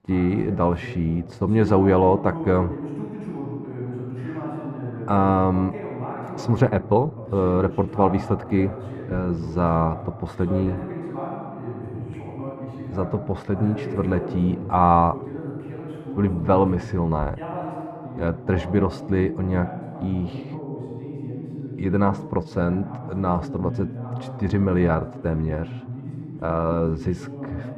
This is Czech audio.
další, co mě zaujalo, tak uh, samozřejmě Apple reportoval výsledky za to poslední za to poslední čtvrtletí a byly velmi silné tržby rostly o nějakých 11% na 124 miliard téměř. Zisk